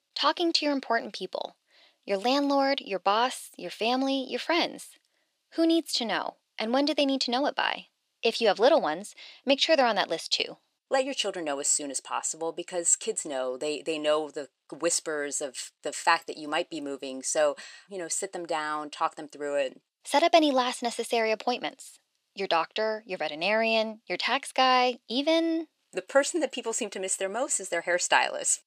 talking to your important people your landlord, your boss, your family, your friends. Who needs to know, and when do they need to know it by? If you have little ones, make sure they're on that list too. Let your children know as soon as possible because kids know. They, they know the whispers of the fact that you might be moving. So, you know, sit them down, talk them through it. Set up any last necessary appointments. Your doctor, your veterinarian, your tax guy, even The person that people seem to miss their most is their hairstylist.